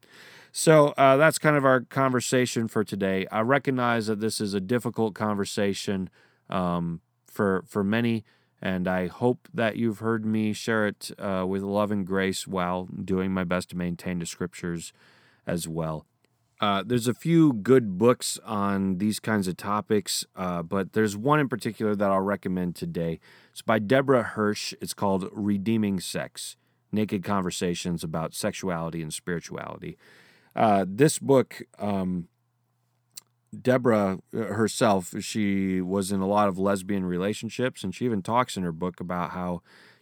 so uh, that's kind of our conversation for today. i recognize that this is a difficult conversation um, for, for many. And I hope that you've heard me share it uh, with love and grace while doing my best to maintain the scriptures as well. Uh, there's a few good books on these kinds of topics, uh, but there's one in particular that I'll recommend today. It's by Deborah Hirsch. It's called Redeeming Sex Naked Conversations about Sexuality and Spirituality. Uh, this book. Um, Debra herself, she was in a lot of lesbian relationships, and she even talks in her book about how